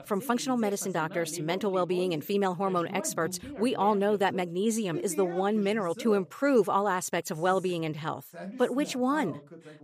From functional medicine doctors to mental well being and female hormone experts, we all know that magnesium is the one mineral to improve all aspects of well being and health. But which one?